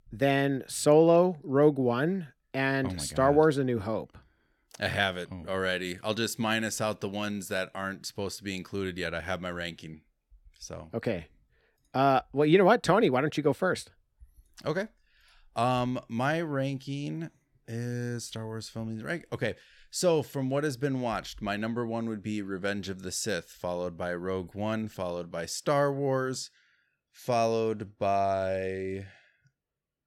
then solo Rogue One and oh Star God. Wars a New hope. I have it oh. already. I'll just minus out the ones that aren't supposed to be included yet. I have my ranking so okay uh well, you know what Tony, why don't you go first okay um my ranking is star wars filming the rank right? okay so from what has been watched my number one would be revenge of the sith followed by rogue one followed by star wars followed by